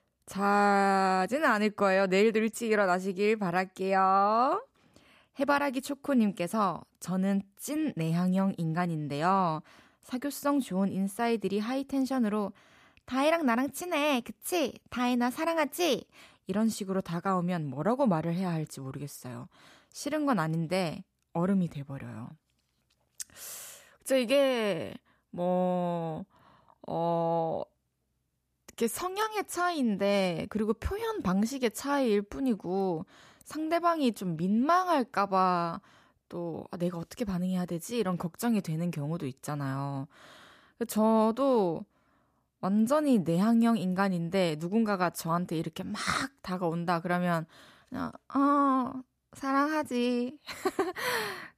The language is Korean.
자지는 않을 거예요. 내일도 일찍 일어나시길 바랄게요. 해바라기 초코님께서 저는 찐 내향형 인간인데요. 사교성 좋은 인사이들이 하이 텐션으로 다이랑 나랑 친해. 그치? 다이나 사랑하지? 이런 식으로 다가오면 뭐라고 말을 해야 할지 모르겠어요. 싫은 건 아닌데, 얼음이 돼버려요. 그 이게, 뭐, 어, 이게 성향의 차이인데, 그리고 표현 방식의 차이일 뿐이고, 상대방이 좀 민망할까봐, 또, 아, 내가 어떻게 반응해야 되지? 이런 걱정이 되는 경우도 있잖아요. 저도, 완전히 내향형 인간인데 누군가가 저한테 이렇게 막 다가온다 그러면, 그냥, 어, 사랑하지.